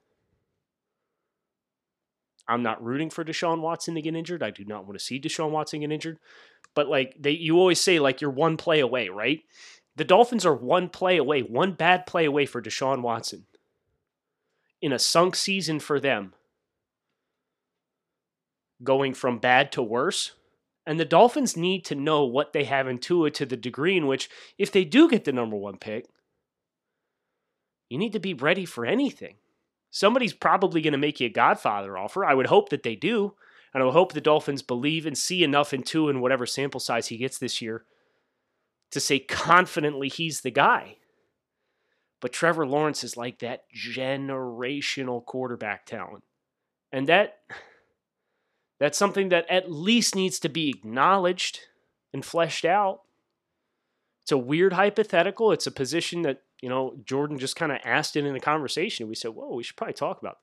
I'm not rooting for Deshaun Watson to get injured. I do not want to see Deshaun Watson get injured. But like they you always say, like you're one play away, right? The Dolphins are one play away, one bad play away for Deshaun Watson. In a sunk season for them. Going from bad to worse. And the Dolphins need to know what they have in Tua to the degree in which, if they do get the number one pick, you need to be ready for anything. Somebody's probably going to make you a godfather offer. I would hope that they do, and I would hope the Dolphins believe and see enough in two and whatever sample size he gets this year to say confidently he's the guy. But Trevor Lawrence is like that generational quarterback talent, and that—that's something that at least needs to be acknowledged and fleshed out. It's a weird hypothetical. It's a position that. You know, Jordan just kind of asked it in the conversation. We said, Whoa, we should probably talk about